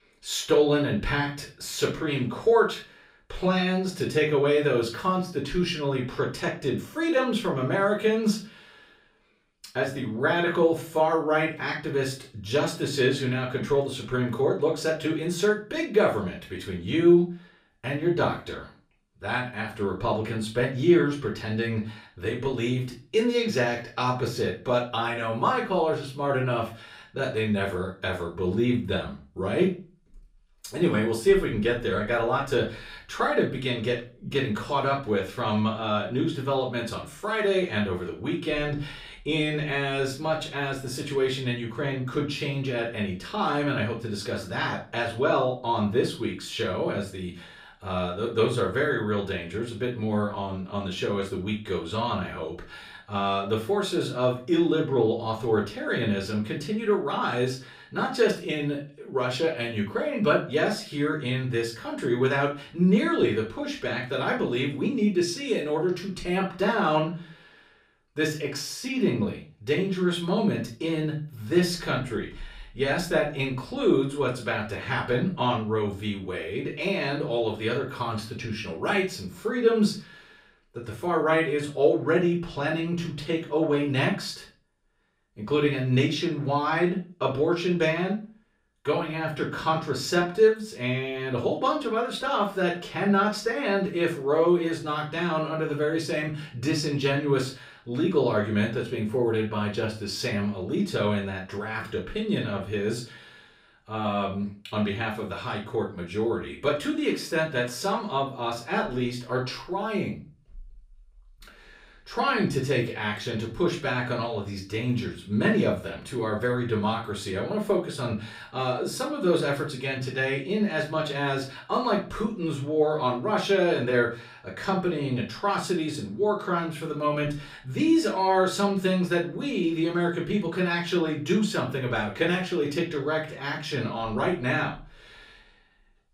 stolen and packed supreme court Plans to take away those constitutionally protected freedoms from Americans as the radical far right activist justices who now control the Supreme Court look set to insert big government between you and your doctor. That after Republicans spent years pretending they believed in the exact opposite. But I know my callers are smart enough that they never, ever believed them, right? Anyway, we'll see if we can get there. I got a lot to try to begin get, getting caught up with from uh, news developments on Friday and over the weekend, in as much as the situation in Ukraine could change at any time. And I hope to discuss that as well on this week's show as the. Uh, th- those are very real dangers. A bit more on, on the show as the week goes on, I hope. Uh, the forces of illiberal authoritarianism continue to rise, not just in Russia and Ukraine, but yes, here in this country, without nearly the pushback that I believe we need to see in order to tamp down this exceedingly dangerous moment in this country. Yes, that includes what's about to happen on Roe v. Wade and all of the other constitutional rights and freedoms that the far right is already planning to take away next, including a nationwide abortion ban. Going after contraceptives and a whole bunch of other stuff that cannot stand if Roe is knocked down under the very same disingenuous legal argument that's being forwarded by Justice Sam Alito in that draft opinion of his um, on behalf of the high court majority. But to the extent that some of us at least are trying. Trying to take action to push back on all of these dangers, many of them to our very democracy. I want to focus on uh, some of those efforts again today, in as much as, unlike Putin's war on Russia and their accompanying atrocities and war crimes for the moment, these are some things that we, the American people, can actually do something about, can actually take direct action on right now.